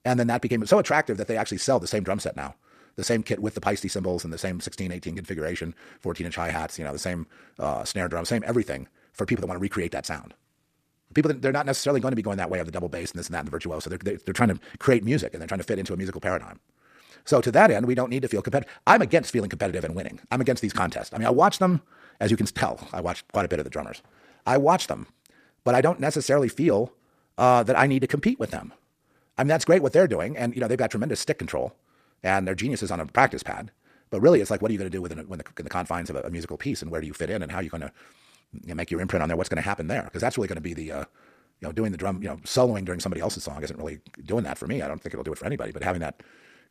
and then that became so attractive that they actually sell the same drum set now, the same kit with the Paiste symbols and the same sixteen eighteen configuration, fourteen inch hi hats, you know, the same uh, snare drum, same everything for people that want to recreate that sound. People, that, they're not necessarily going to be going that way of the double bass and this and that and the virtuoso. They're, they, they're trying to create music and they're trying to fit into a musical paradigm. So, to that end, we don't need to feel competitive. I'm against feeling competitive and winning. I'm against these contests. I mean, I watch them, as you can tell, I watch quite a bit of the drummers. I watch them, but I don't necessarily feel uh, that I need to compete with them. I mean that's great what they're doing, and you know they've got tremendous stick control, and they're geniuses on a practice pad. But really, it's like, what are you going to do within a, when the, in the confines of a, a musical piece, and where do you fit in, and how are you going to you know, make your imprint on there? What's going to happen there? Because that's really going to be the, uh, you know, doing the drum, you know, soloing during somebody else's song isn't really doing that for me. I don't think it'll do it for anybody. But having that.